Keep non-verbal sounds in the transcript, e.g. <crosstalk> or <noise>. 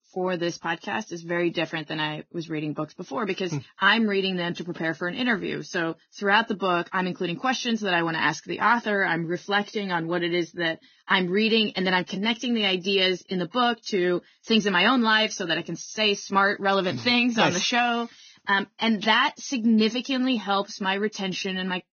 for this podcast is very different than I was reading books before because mm. I'm reading them to prepare for an interview. So, throughout the book, I'm including questions that I want to ask the author. I'm reflecting on what it is that I'm reading. And then I'm connecting the ideas in the book to things in my own life so that I can say smart, relevant things <laughs> nice. on the show. Um, and that significantly helps my retention and my